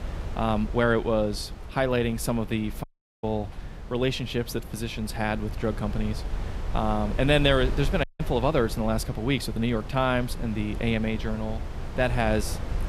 um, where it was highlighting some of the financial relationships that physicians had with drug companies, um, and then there there's been a handful of others in the last couple of weeks with so the New York Times and the AMA Journal that has